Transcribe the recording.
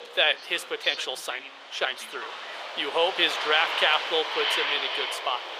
that his potential shine, shines through. You hope his draft capital puts him in a good spot.